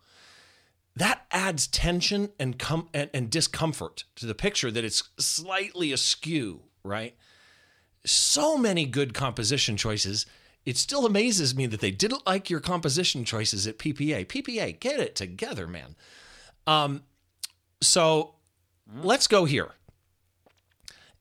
that adds tension and, com- and and discomfort to the picture that it's slightly askew right so many good composition choices it still amazes me that they didn't like your composition choices at PPA PPA get it together man um so let's go here